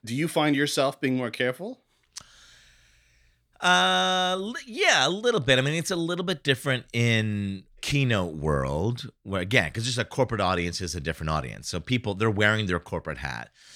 do you find yourself being more careful? Uh l- yeah, a little bit. I mean, it's a little bit different in keynote world, where again, because just a corporate audience is a different audience. So people, they're wearing their corporate hat.